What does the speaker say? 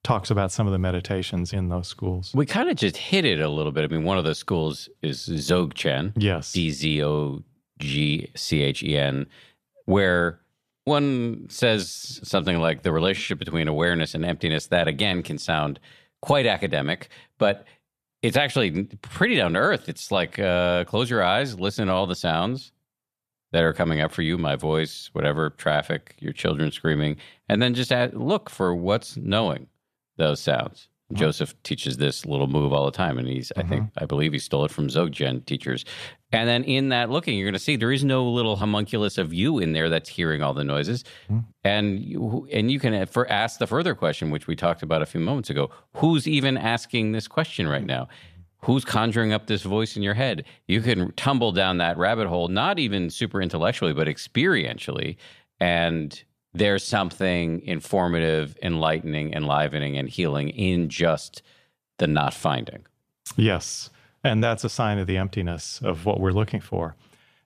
talks about some of the meditations in those schools. We kind of just hit it a little bit. I mean, one of the schools is Zogchen. Yes, Z O G C H E N, where one says something like the relationship between awareness and emptiness. That again can sound quite academic, but. It's actually pretty down to earth. It's like uh, close your eyes, listen to all the sounds that are coming up for you my voice, whatever, traffic, your children screaming, and then just look for what's knowing those sounds. Joseph teaches this little move all the time, and he's, mm-hmm. I think, I believe he stole it from Zoggen teachers. And then in that looking, you're going to see there is no little homunculus of you in there that's hearing all the noises. Mm-hmm. And, you, and you can ask the further question, which we talked about a few moments ago who's even asking this question right now? Who's conjuring up this voice in your head? You can tumble down that rabbit hole, not even super intellectually, but experientially. And there's something informative enlightening enlivening and healing in just the not finding yes and that's a sign of the emptiness of what we're looking for